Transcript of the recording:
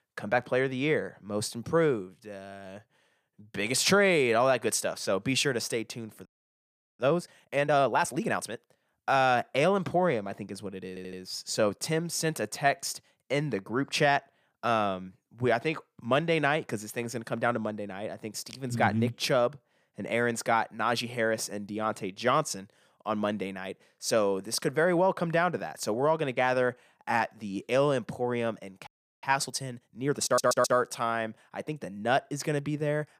comeback player of the year most improved uh biggest trade all that good stuff so be sure to stay tuned for those and uh last league announcement uh ale emporium i think is what it is so tim sent a text in the group chat um we i think monday night because this thing's gonna come down to monday night i think steven's mm-hmm. got nick chubb and aaron's got Najee harris and Deontay johnson on Monday night. So, this could very well come down to that. So, we're all going to gather at the Ale Emporium in Castleton near the start time. I think the Nut is going to be there.